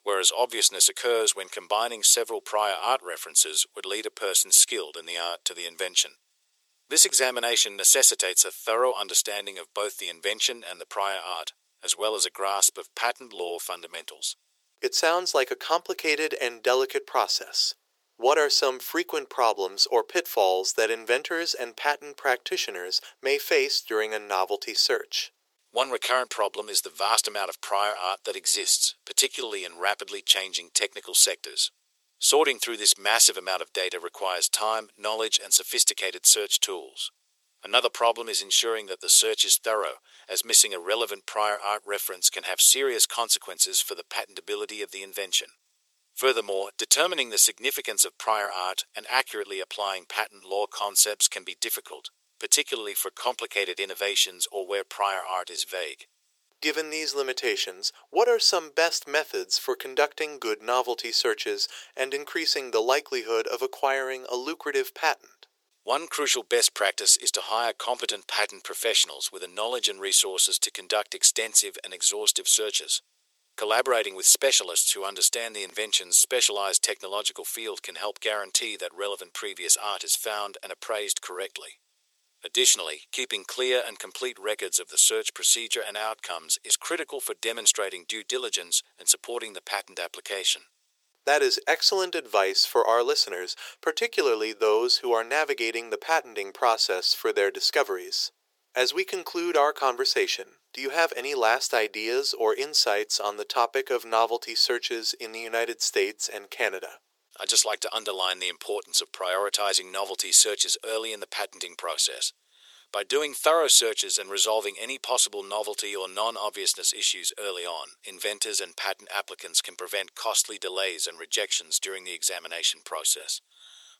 whereas, obviousness occurs when combining several prior art references would lead a person skilled in the art to the invention. This examination necessitates a thorough understanding of both the invention and the prior art, as well as a grasp of patent law fundamentals. It sounds like a complicated and delicate process. What are some frequent problems or pitfalls that inventors and patent practitioners may face during a novelty search? One recurrent problem is the vast amount of prior art that exists, particularly in rapidly changing technical sectors. Sorting through this massive amount of data requires time, knowledge, and sophisticated search tools. Another problem is ensuring that the search is thorough, as missing a relevant prior art reference can have serious consequences for the patentability of the invention. Furthermore, determining the significance of prior art and accurately applying patent law concepts can be difficult, particularly for complicated innovations or where prior art is vague. Given these limitations, what are some best methods for conducting good novelty searches and increasing the likelihood of acquiring a lucrative patent? One crucial best practice is to hire competent patent professionals with the knowledge and resources to conduct extensive and exhaustive searches. Collaborating with specialists who understand the invention's specialized technological field can help guarantee that relevant previous art is found and appraised correctly. Additionally, keeping clear and complete records of the search procedure and outcomes is critical for demonstrating due diligence and supporting the patent application. That is excellent advice for our listeners, particularly those who are navigating the patenting process for their discoveries. As we conclude our conversation, do you have any last ideas or insights on the topic of novelty searches in the United States and Canada? I just like to underline the importance of prioritizing novelty searches early in the patenting process. By doing thorough searches and resolving any possible novelty or non obviousness issues early on, inventors and patent applicants can prevent costly delays and rejections during the examination process.